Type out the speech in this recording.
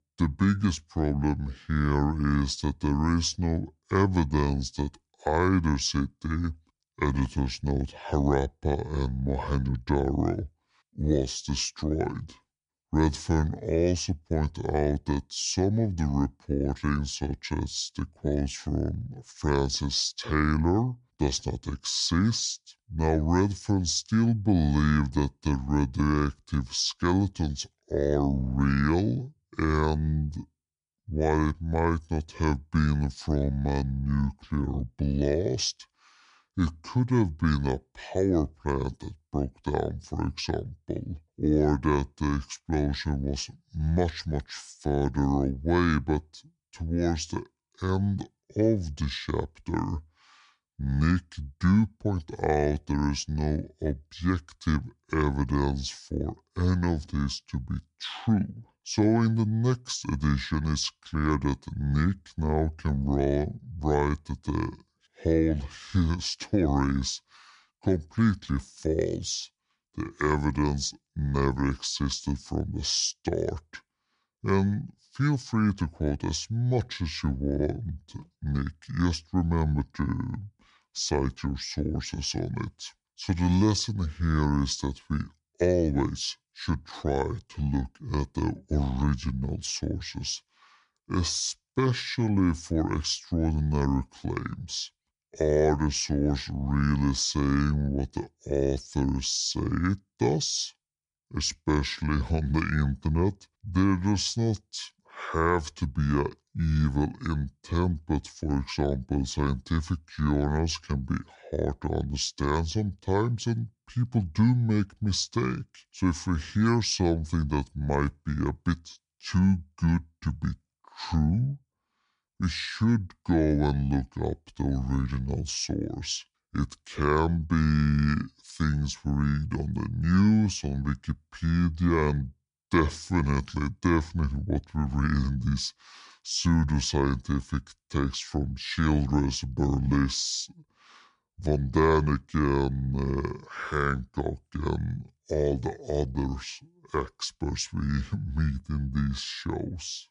the biggest problem here is that there is no evidence that either city, editors note Harappa and Mohenjo Daro, was destroyed. Redfern also point out that some of the reporting, such as the quotes from Francis Taylor, does not exist. Now, Redfern still believe that the radioactive skeletons are real, and while it might not have been from a nuclear blast, it could have been a power plant that broke down for example or that the explosion was much much further away but towards the end of the chapter nick do point out there is no objective evidence for any of this to be true so in the next edition it's clear that nick now can write that the whole story is completely false the evidence never existed from the start and feel free to quote as much as you want nick just remember to cite your sources on it so the lesson here is that we always should try to look at the original sources especially for extraordinary claims are the source really saying what the authors say it does Especially on the internet, there does not have to be an evil intent. But for example, scientific journals can be hard to understand sometimes, and people do make mistakes. So if we hear something that might be a bit too good to be true, we should go and look up the original source. It can be things we read on the news, on Wikipedia, and definitely, definitely what we read in these pseudo scientific texts from Childress burles. Von Daniken, uh, Hancock, and all the other experts we meet in these shows.